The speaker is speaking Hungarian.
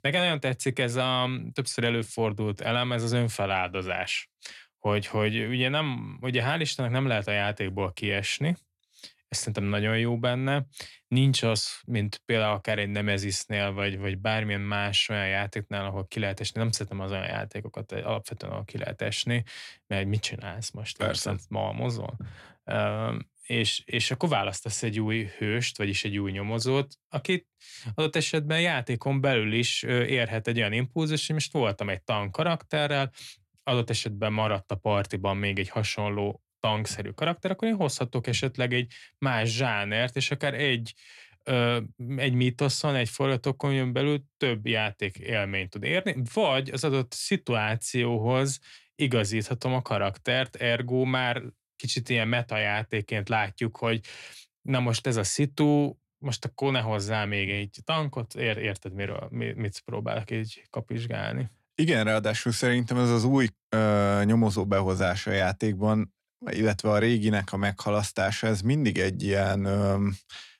Nekem nagyon tetszik ez a többször előfordult elem, ez az önfeláldozás. Hogy, hogy ugye nem, ugye hál' Istennek nem lehet a játékból kiesni, és szerintem nagyon jó benne. Nincs az, mint például akár egy Nemezisnél, vagy, vagy bármilyen más olyan játéknál, ahol ki lehet esni. Nem szeretem az olyan játékokat, alapvetően ahol ki lehet esni, mert mit csinálsz most? Persze. ma e, és, és, akkor választasz egy új hőst, vagyis egy új nyomozót, akit adott esetben játékon belül is érhet egy olyan impulzus, hogy most voltam egy tank karakterrel, adott esetben maradt a partiban még egy hasonló tankszerű karakter, akkor én hozhatok esetleg egy más zsánert, és akár egy ö, egy mítoszon, egy belül több játék élményt tud érni, vagy az adott szituációhoz igazíthatom a karaktert, ergo már kicsit ilyen meta játéként látjuk, hogy na most ez a szitu, most akkor ne hozzá még egy tankot, ér, érted miről, mit próbálok így kapizsgálni. Igen, ráadásul szerintem ez az új nyomozó behozása a játékban illetve a réginek a meghalasztása, ez mindig egy ilyen, öm,